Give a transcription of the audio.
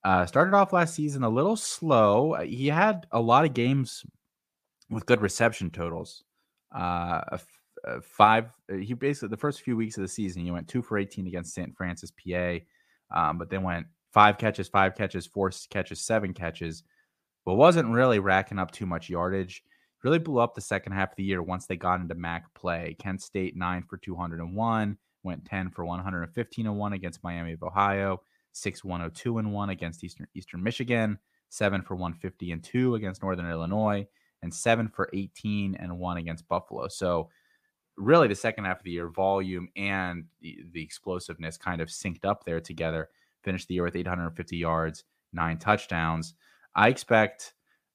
Uh, Started off last season a little slow. He had a lot of games with good reception totals. Uh, uh, Five, he basically, the first few weeks of the season, he went two for 18 against St. Francis, PA, Um, but then went five catches, five catches, four catches, seven catches. But wasn't really racking up too much yardage. Really blew up the second half of the year once they got into MAC play. Kent State, nine for 201, went 10 for 115 and one against Miami of Ohio. Six one hundred two and one against Eastern Eastern Michigan, seven for one hundred and fifty and two against Northern Illinois, and seven for eighteen and one against Buffalo. So, really, the second half of the year volume and the, the explosiveness kind of synced up there together. Finished the year with eight hundred and fifty yards, nine touchdowns. I expect